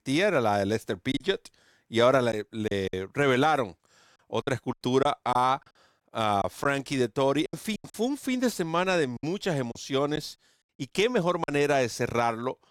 era la de Lester Pidgeot. Y ahora le, le revelaron otra escultura a, a Frankie de Tori. En fin, fue un fin de semana de muchas emociones. Y qué mejor manera de cerrarlo.